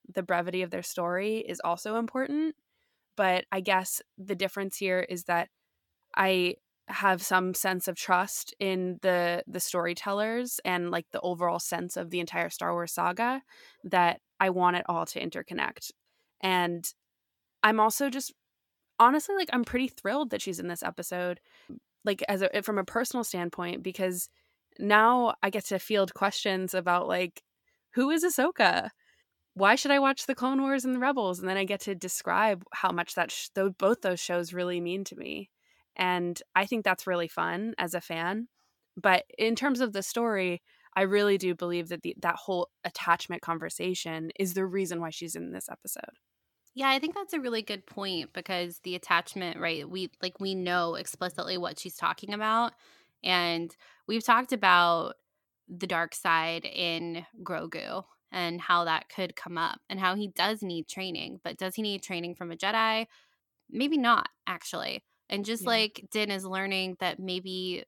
the brevity of their story is also important but i guess the difference here is that i have some sense of trust in the the storytellers and like the overall sense of the entire star wars saga that i want it all to interconnect and I'm also just honestly like I'm pretty thrilled that she's in this episode like as a, from a personal standpoint because now I get to field questions about like who is Ahsoka? Why should I watch the Clone Wars and the Rebels? And then I get to describe how much that sh- both those shows really mean to me. And I think that's really fun as a fan. But in terms of the story, I really do believe that the that whole attachment conversation is the reason why she's in this episode. Yeah, I think that's a really good point because the attachment, right? We like we know explicitly what she's talking about and we've talked about the dark side in Grogu and how that could come up and how he does need training, but does he need training from a Jedi? Maybe not actually. And just yeah. like Din is learning that maybe